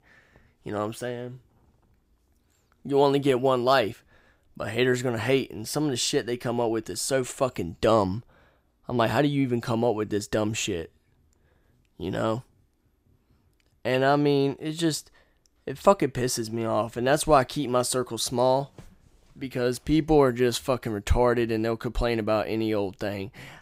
You know what I'm saying? you only get one life but haters gonna hate and some of the shit they come up with is so fucking dumb i'm like how do you even come up with this dumb shit you know and i mean it just it fucking pisses me off and that's why i keep my circle small because people are just fucking retarded and they'll complain about any old thing